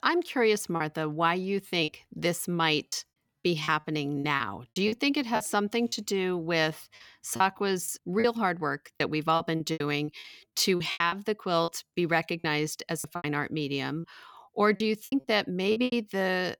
I'm curious, Martha, why you think this might. Be happening now do you think it has something to do with sakwa's real hard work that we've all been doing to have the quilt be recognized as a fine art medium or do you think that maybe the